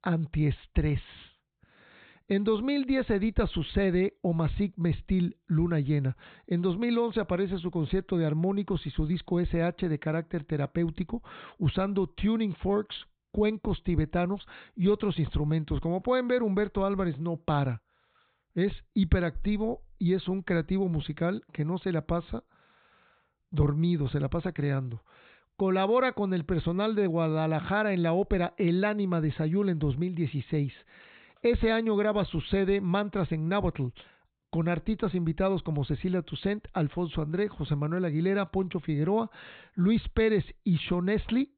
antiestrés. En 2010 edita su CD Omasik Mestil Luna Llena. En 2011 aparece su concierto de armónicos y su disco SH de carácter terapéutico usando tuning forks, cuencos tibetanos y otros instrumentos. Como pueden ver, Humberto Álvarez no para. Es hiperactivo y es un creativo musical que no se la pasa dormido, se la pasa creando. Colabora con el personal de Guadalajara en la ópera El ánima de Sayul en 2016. Ese año graba su sede Mantras en Náhuatl con artistas invitados como Cecilia Tucent, Alfonso André, José Manuel Aguilera, Poncho Figueroa, Luis Pérez y Sean